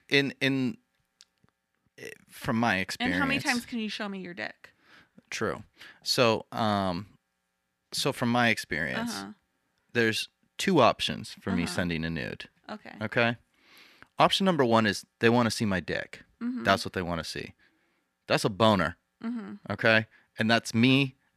in in from my experience. And how many times can you show me your dick? true so um so from my experience uh-huh. there's two options for uh-huh. me sending a nude okay okay option number one is they want to see my dick mm-hmm. that's what they want to see that's a boner mm-hmm. okay and that's me